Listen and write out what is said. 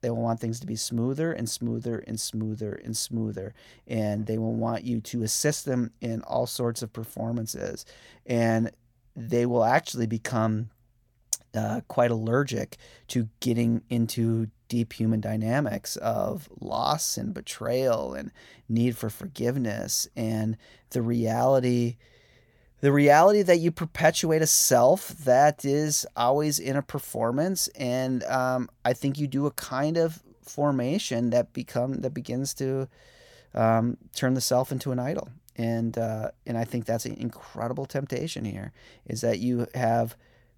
They will want things to be smoother and smoother and smoother and smoother and they will want you to assist them in all sorts of performances and they will actually become uh, quite allergic to getting into deep human dynamics of loss and betrayal and need for forgiveness and the reality, the reality that you perpetuate a self that is always in a performance, and um, I think you do a kind of formation that become that begins to um, turn the self into an idol, and uh, and I think that's an incredible temptation. Here is that you have